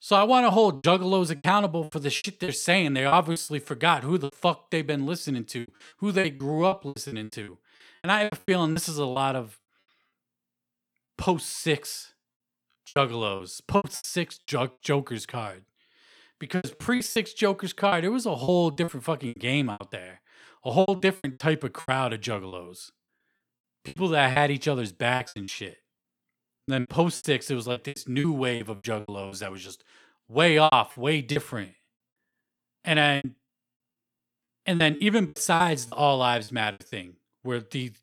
So I want to hold Juggalos accountable for the shit they're saying. They obviously forgot who the fuck they've been listening to, who they grew up listening to. And I have a feeling this is a lot of post six Juggalos, post six Joker's card. Because pre six Joker's card, it was a whole different fucking game out there. A whole different type of crowd of juggalos. People that had each other's backs and shit. And then post six, it was like this new wave of juggalos that was just way off, way different. And then and then even besides the all lives matter thing, where the